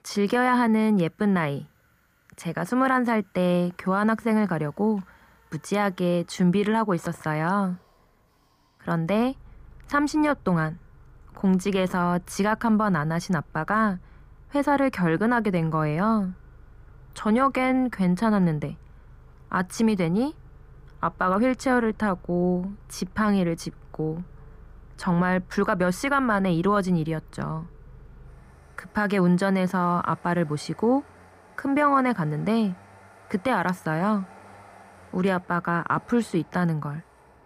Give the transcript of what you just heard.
즐겨야 하는 예쁜 나이. 제가 21살 때 교환학생을 가려고 무지하게 준비를 하고 있었어요. 그런데 30년 동안 공직에서 지각 한번안 하신 아빠가 회사를 결근하게 된 거예요. 저녁엔 괜찮았는데 아침이 되니? 아빠가 휠체어를 타고 지팡이를 짚고 정말 불과 몇 시간 만에 이루어진 일이었죠. 급하게 운전해서 아빠를 모시고 큰 병원에 갔는데, 그때 알았어요. 우리 아빠가 아플 수 있다는 걸.